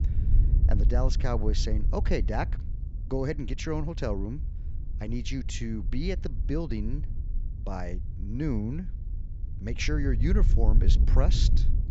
and the Dallas Cowboys saying, okay, Dak, go ahead and get your own hotel room. I need you to be at the building by noon. Make sure your uniform is pressed